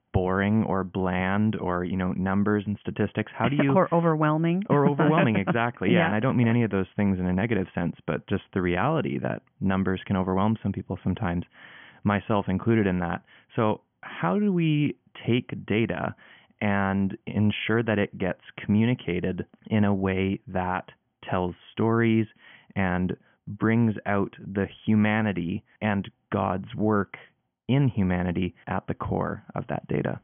boring or bland or you know numbers and statistics how do you or overwhelming or overwhelming exactly yeah. yeah and i don't mean any of those things in a negative sense but just the reality that numbers can overwhelm some people sometimes Myself included in that. So, how do we take data and ensure that it gets communicated in a way that tells stories and brings out the humanity and God's work in humanity at the core of that data?